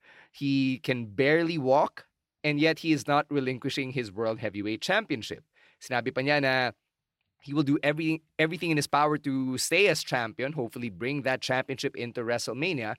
He can barely walk, and yet he is not relinquishing his World Heavyweight Championship. Sinabi pa niya na he will do every, everything in his power to stay as champion. Hopefully, bring that championship into WrestleMania,